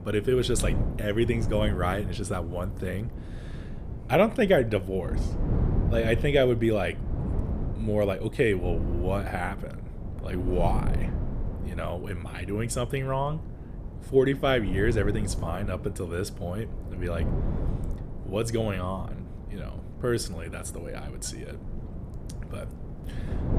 but if it was just like everything's going right and it's just that one thing i don't think i'd divorce like i think i would be like more like okay well what happened like why you know am i doing something wrong 45 years everything's fine up until this point and be like what's going on you know personally that's the way i would see it but